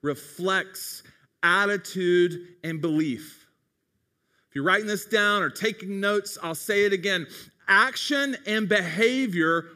reflects attitude and belief. If you're writing this down or taking notes, I'll say it again. Action and behavior